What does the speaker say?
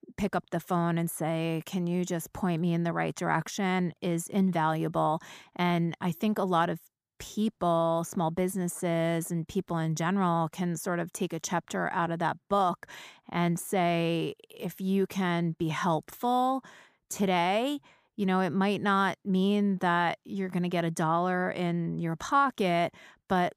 pick up the phone and say can you just point me in the right direction is invaluable and I think a lot of people, small businesses and people in general can sort of take a chapter out of that book and say, if you can be helpful today, you know, it might not mean that you're gonna get a dollar in your pocket, but